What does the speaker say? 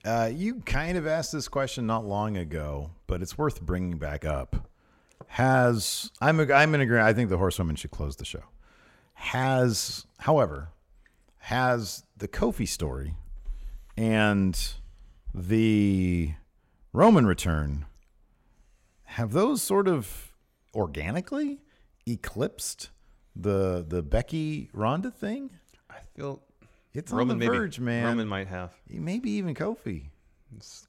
you kind of asked this question not long ago, but it's worth bringing back up. Has I'm a I'm in agreement. I think the horsewoman should close the show. Has, however, has the Kofi story and the Roman return have those sort of organically eclipsed the the Becky Rhonda thing? I feel. Roman Verge, man. Roman might have, maybe even Kofi. It's